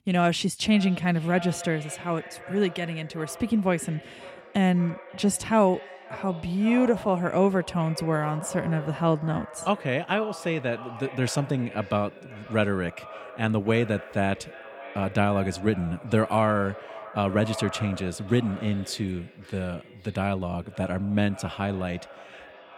you know as she's changing kind of registers is how it's really getting into her speaking voice and and just how how beautiful her overtones were on certain of the held notes. okay i will say that th- there's something about rhetoric and the way that that uh, dialogue is written there are. Uh, Register changes written into the the dialogue that are meant to highlight,